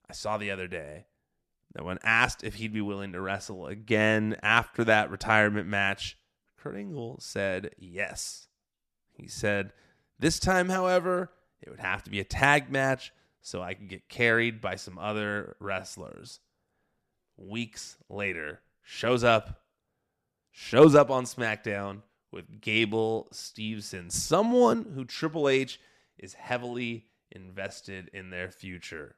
I saw the other day that when asked if he'd be willing to wrestle again after that retirement match, Kurt Angle said yes. He said, this time, however, it would have to be a tag match so i could get carried by some other wrestlers weeks later shows up shows up on smackdown with gable Steveson, someone who triple h is heavily invested in their future